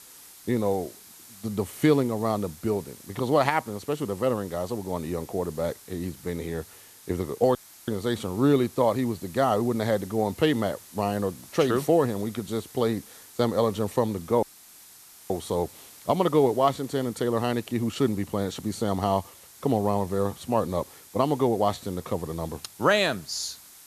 you know, the feeling around the building because what happened, especially with the veteran guys, that so were going to young quarterback, he's been here. If the organization really thought he was the guy, we wouldn't have had to go and pay Matt Ryan or trade True. for him. We could just play Sam Ellington from the go. So I'm going to go with Washington and Taylor Heineke, who shouldn't be playing. It should be Sam Howe. Come on, Ron Rivera, smarten up. But I'm going to go with Washington to cover the number. Rams